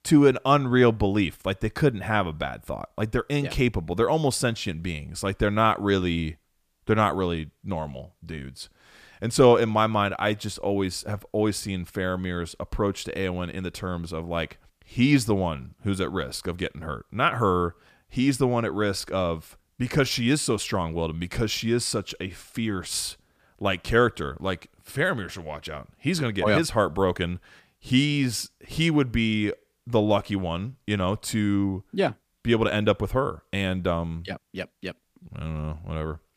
to an unreal belief. Like they couldn't have a bad thought. Like they're incapable. Yeah. They're almost sentient beings. Like they're not really they're not really normal dudes. And so in my mind, I just always have always seen Faramir's approach to Aowen in the terms of like, he's the one who's at risk of getting hurt. Not her. He's the one at risk of because she is so strong willed and because she is such a fierce like, character like Faramir should watch out. He's gonna get oh, yeah. his heart broken. He's he would be the lucky one, you know, to yeah be able to end up with her. And, um, yeah, yep, yep, I don't know, whatever,